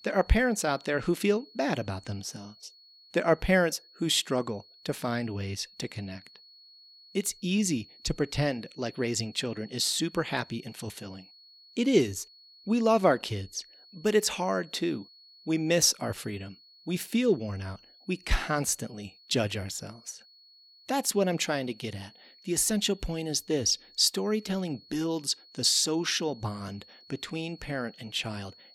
there are parents out there who feel bad about themselves. There are parents who struggle to find ways to connect. It's easy to pretend like raising children is super happy and fulfilling. It is. We love our kids, but it's hard too. We miss our freedom. We feel worn out. We constantly judge ourselves. That's what I'm trying to get at. The essential point is this storytelling builds the social bond between parent and child,